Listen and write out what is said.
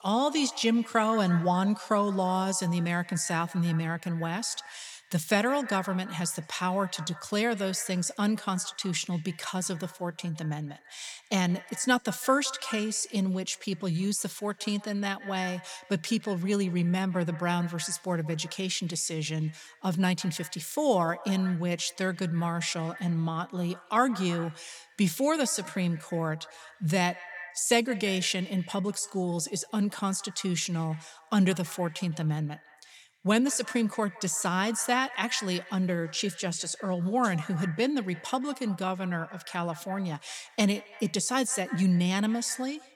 all these Jim Crow and Juan Crow laws in the American South and the American West. The federal government has the power to declare those things unconstitutional because of the 14th Amendment. And it's not the first case in which people use the 14th in that way, but people really remember the Brown versus Board of Education decision of 1954, in which Thurgood Marshall and Motley argue before the Supreme Court that segregation in public schools is unconstitutional under the 14th Amendment when the supreme court decides that actually under chief justice earl warren who had been the republican governor of california and it, it decides that unanimously